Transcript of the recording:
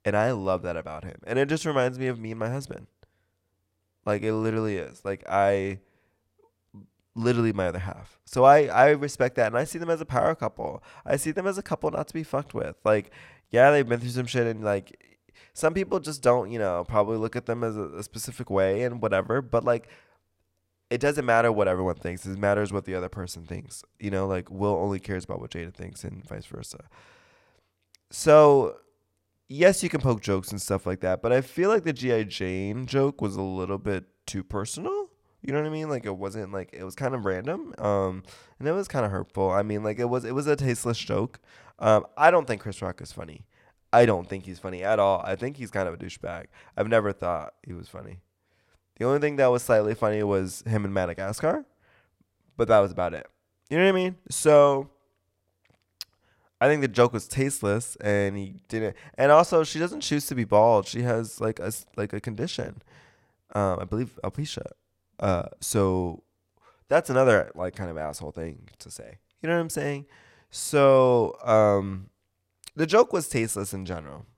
And I love that about him. And it just reminds me of me and my husband. Like, it literally is. Like, I. Literally, my other half. So, I, I respect that. And I see them as a power couple. I see them as a couple not to be fucked with. Like, yeah, they've been through some shit. And, like, some people just don't, you know, probably look at them as a, a specific way and whatever. But, like, it doesn't matter what everyone thinks, it matters what the other person thinks. You know, like, Will only cares about what Jada thinks and vice versa. So, yes, you can poke jokes and stuff like that. But I feel like the G.I. Jane joke was a little bit too personal. You know what I mean? Like it wasn't like it was kind of random. Um and it was kinda of hurtful. I mean, like it was it was a tasteless joke. Um, I don't think Chris Rock is funny. I don't think he's funny at all. I think he's kind of a douchebag. I've never thought he was funny. The only thing that was slightly funny was him and Madagascar. But that was about it. You know what I mean? So I think the joke was tasteless and he didn't and also she doesn't choose to be bald. She has like a like a condition. Um, I believe Alpecia. Uh so that's another like kind of asshole thing to say. You know what I'm saying? So um the joke was tasteless in general.